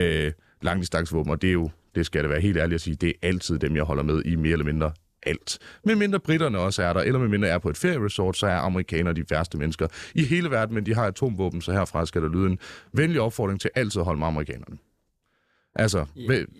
langdistansvåben, og det er jo, det skal jeg da være helt ærligt at sige, det er altid dem, jeg holder med i mere eller mindre alt. Med mindre britterne også er der, eller med mindre er på et ferieresort, så er amerikanere de værste mennesker i hele verden, men de har atomvåben, så herfra skal der lyde en venlig opfordring til at altid at holde med amerikanerne. Altså, jeg, ved,